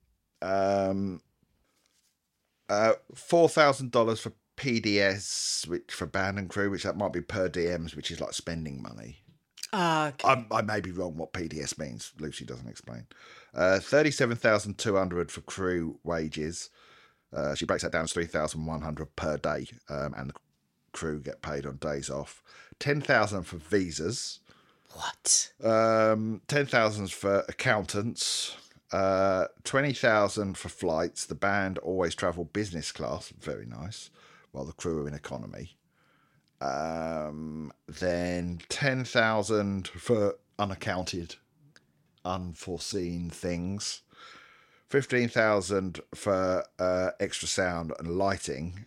uh, four thousand dollars for PDS, which for band and crew, which that might be per DMs, which is like spending money. Uh, okay. I, I may be wrong. What PDS means? Lucy doesn't explain. Uh, thirty-seven thousand two hundred for crew wages. Uh, she breaks that down as three thousand one hundred per day. Um, and the crew get paid on days off. 10,000 for visas. What? Um, 10,000 for accountants. Uh, 20,000 for flights. The band always travel business class. Very nice. While the crew are in economy. Um, Then 10,000 for unaccounted, unforeseen things. 15,000 for uh, extra sound and lighting